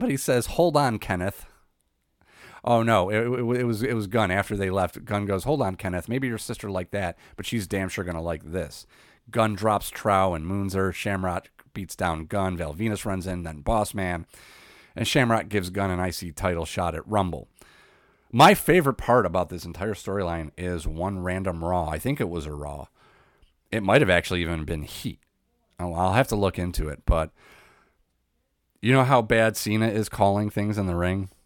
says hold on Kenneth oh no it, it, it was it was gun after they left Gun goes hold on Kenneth maybe your sister like that but she's damn sure gonna like this Gun drops Trow and moons her Shamrock beats down gun Val Venus runs in then boss Man. and Shamrock gives gun an icy title shot at Rumble. My favorite part about this entire storyline is one random raw. I think it was a raw. It might have actually even been Heat. I'll have to look into it, but you know how bad Cena is calling things in the ring,